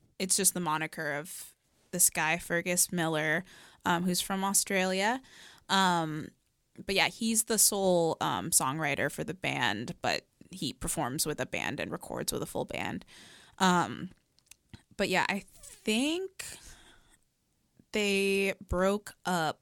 it's just the moniker of this guy fergus miller um, who's from australia um, but yeah he's the sole um, songwriter for the band but he performs with a band and records with a full band um, but yeah i think they broke up